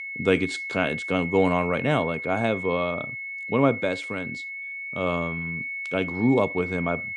Like, it's kind of it's going on right now. Like, I have uh, one of my best friends. Um, I grew up with him. I